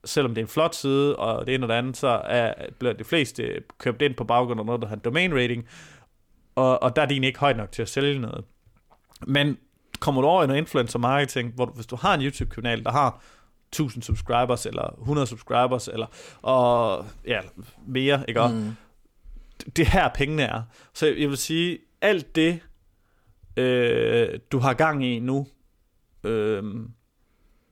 selvom det er en flot side, og det ene og det andet, så er bliver de fleste købt ind på baggrund af noget, der har en domain rating, og, og der er din de ikke højt nok til at sælge noget. Men kommer du over i noget influencer marketing, hvor du, hvis du har en YouTube-kanal, der har 1000 subscribers, eller 100 subscribers, eller og, ja, mere, ikke mm. det, det her pengene er. Så jeg vil sige, alt det øh, du har gang i nu,